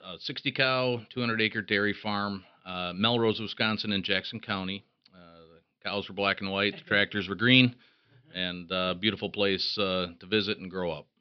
a 60 cow, 200 acre dairy farm, uh, Melrose, Wisconsin, in Jackson County. Uh, the cows were black and white, the tractors were green, mm-hmm. and a uh, beautiful place uh, to visit and grow up.